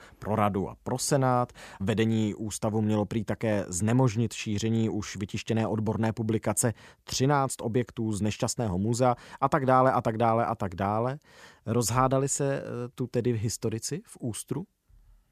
pro radu a pro senát. Vedení ústavu mělo prý také znemožnit šíření už vytištěné odborné publikace 13 objektů z nešťastného muzea a tak dále a tak dále a tak dále. Rozhádali se tu tedy v historici v ústru?